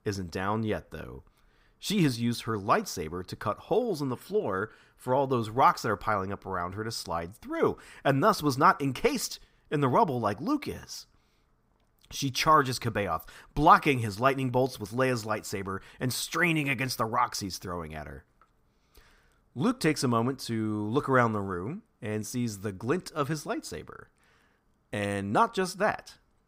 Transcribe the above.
isn't down yet, though. She has used her lightsaber to cut holes in the floor for all those rocks that are piling up around her to slide through, and thus was not encased in the rubble like Luke is. She charges Kabeoth, blocking his lightning bolts with Leia's lightsaber and straining against the rocks he's throwing at her. Luke takes a moment to look around the room and sees the glint of his lightsaber. And not just that,